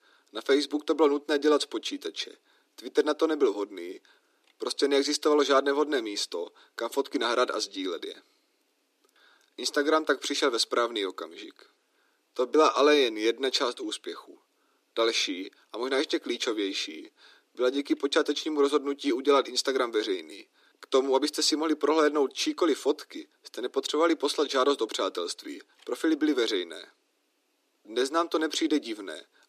Na Facebook to bylo nutné dělat z počítače. Twitter na to nebyl hodný. Prostě neexistovalo žádné vhodné místo, kam fotky nahrát a sdílet je. Instagram tak přišel ve správný okamžik. To byla ale jen jedna část úspěchu. Další a možná ještě klíčovější byla díky počátečnímu rozhodnutí udělat Instagram veřejný. K tomu, abyste si mohli prohlédnout číkoliv fotky, jste nepotřebovali poslat žádost do přátelství. Profily byly veřejné. Dnes nám to nepřijde divné,